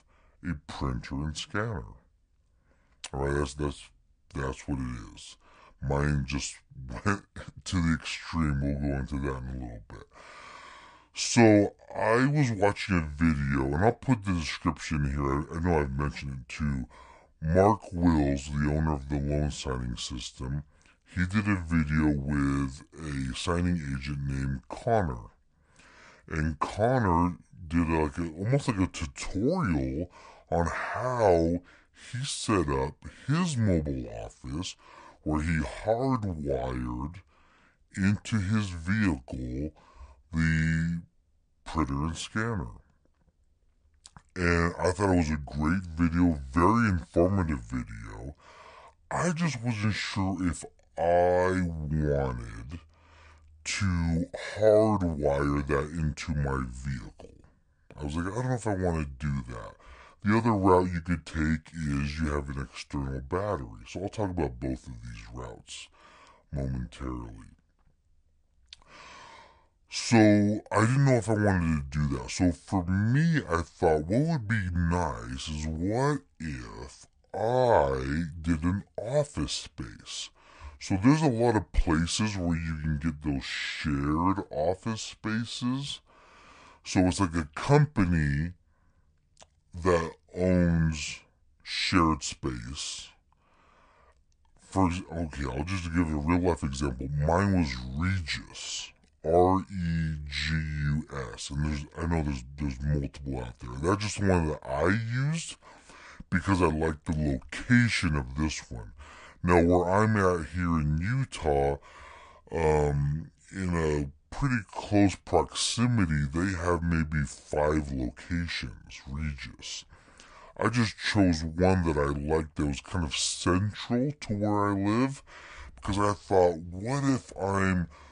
a printer and scanner. All right, that's that's that's what it is mine just went to the extreme we'll go into that in a little bit so i was watching a video and i'll put the description here i know i've mentioned it to mark wills the owner of the loan signing system he did a video with a signing agent named connor and connor did like a, almost like a tutorial on how he set up his mobile office where he hardwired into his vehicle the printer and scanner and i thought it was a great video very informative video I just wasn't sure if I wanted to hardwire that into my vehicle. I was like, I don't know if I want to do that. The other route you could take is you have an external battery. So I'll talk about both of these routes momentarily. So I didn't know if I wanted to do that. So for me, I thought what would be nice is what if I did an office space? So there's a lot of places where you can get those shared office spaces. So it's like a company that owns shared space. For, okay, I'll just give a real-life example. Mine was Regus, R-E-G-U-S, and there's I know there's there's multiple out there. That's just one that I used because I like the location of this one. Now where I'm at here in Utah, um, in a pretty close proximity, they have maybe five locations. Regis. I just chose one that I liked that was kind of central to where I live because I thought, what if I'm